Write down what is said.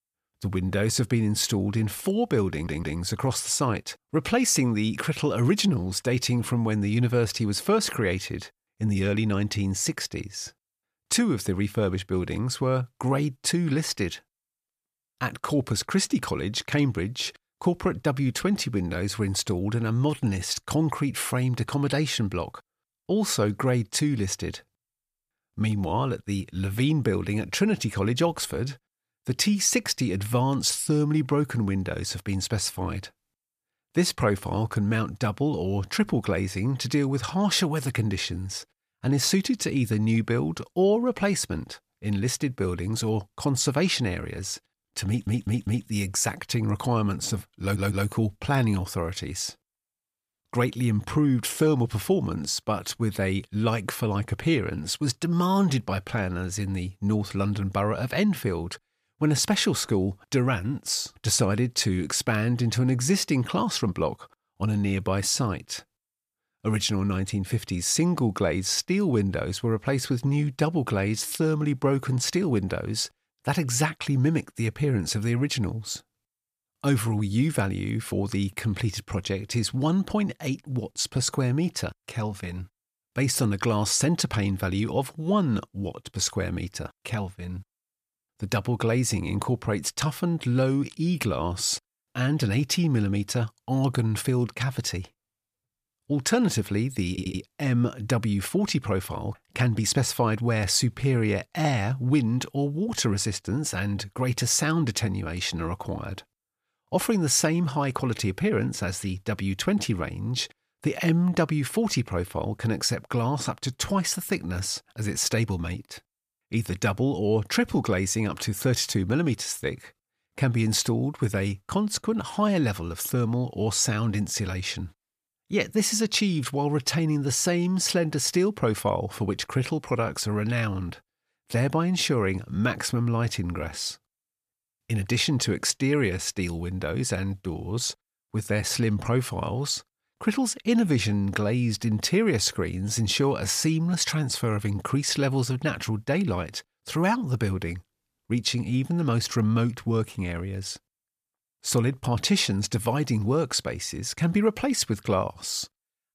The windows have been installed in four buildings across the site, replacing the Crittle originals dating from when the university was first created in the early 1960s. Two of the refurbished buildings were Grade 2 listed. At Corpus Christi College, Cambridge, Corporate W20 windows were installed in a modernist concrete framed accommodation block, also Grade 2 listed. Meanwhile, at the Levine building at Trinity College, Oxford, the T60 Advanced Thermally Broken windows have been specified. This profile can mount double or triple glazing to deal with harsher weather conditions and is suited to either new build or replacement in listed buildings or conservation areas. To meet the exacting requirements of local planning authorities, greatly improved thermal performance, but with a like for like appearance, was demanded by planners in the North London Borough of Enfield when a special school, Durant's, decided to expand into an existing classroom block on a nearby site. Original 1950s single glazed steel windows were replaced with new double glazed thermally broken steel windows. That exactly mimicked the appearance of the originals. Overall U-value for the completed project is 1.8 watts per square metre Kelvin, based on a glass centre pane value of 1 watt per square metre Kelvin. The double glazing incorporates toughened low E-glass and an 18mm argon-filled cavity alternatively the mw40 profile can be specified where superior air wind or water resistance and greater sound attenuation are required offering the same high quality appearance as the w20 range the mw40 profile can accept glass up to twice the thickness as its stablemate either double or triple glazing up to 32mm thick can be installed with a consequent higher level of thermal or sound insulation Yet this is achieved while retaining the same slender steel profile for which Crittle products are renowned, thereby ensuring maximum light ingress. In addition to exterior steel windows and doors, with their slim profiles, Crittle's innervision glazed interior screens ensure a seamless transfer of increased levels of natural daylight throughout the building, reaching even the most remote working areas. Solid partitions dividing workspaces can be replaced with glass,